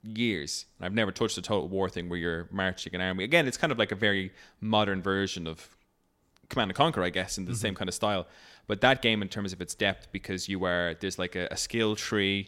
Years I've never touched a total war thing where you're marching an army again. It's kind of like a very modern version of Command and Conquer, I guess, in the mm-hmm. same kind of style. But that game, in terms of its depth, because you are there's like a, a skill tree.